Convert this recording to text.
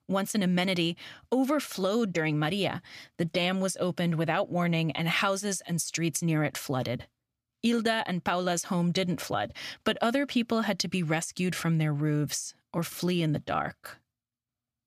once an amenity, overflowed during María. The dam was opened without warning and houses and streets near it flooded. Ilda and Paula's home didn't flood, but other people had to be rescued from their roofs or flee in the dark.